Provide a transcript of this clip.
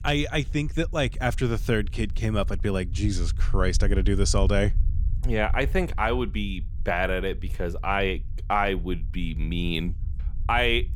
I I think that like after the third kid came up, I'd be like, Jesus Christ, I got to do this all day. Yeah, I think I would be. Bad at it because I I would be mean, I